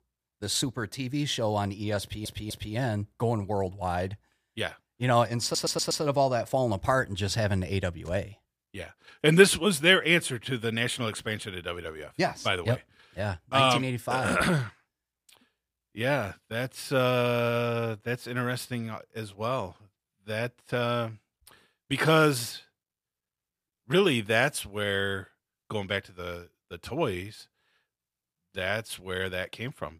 the super tv show on espn going worldwide yeah you know instead of all that falling apart and just having the awa yeah and this was their answer to the national expansion of wwf yes by the yep. way yeah 1985 um, yeah that's uh that's interesting as well that uh because really that's where going back to the the toys that's where that came from